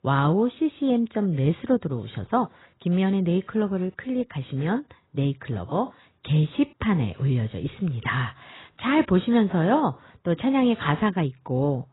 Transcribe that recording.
들어오셔서 김면연의 네이클러버를 클릭하시면 네이클러버 게시판에 올려져 있습니다. 잘 보시면서요. 또 찬양의 가사가 있고